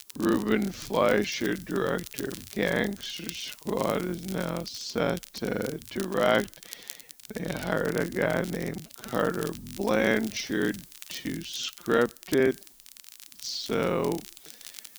ruben fleischer director of gangster squad is now set to direct they hired a guy named carter blanchard to script it so uh,